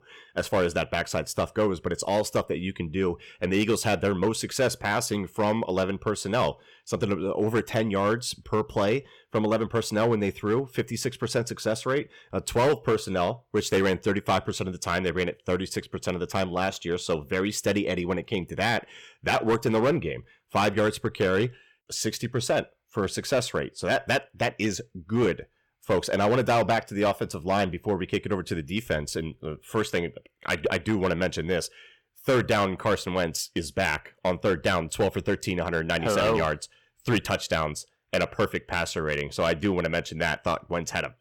as far as that backside stuff goes, but it's all stuff that you can do. And the Eagles had their most success passing from eleven personnel. Something over ten yards per play from eleven personnel when they threw fifty six percent success rate a uh, twelve personnel which they ran thirty five percent of the time they ran it thirty six percent of the time last year so very steady Eddie when it came to that that worked in the run game five yards per carry sixty percent for a success rate so that that that is good folks and I want to dial back to the offensive line before we kick it over to the defense and the first thing I, I do want to mention this third down carson wentz is back on third down 12 for 13 197 yards three touchdowns and a perfect passer rating so i do want to mention that thought wentz had a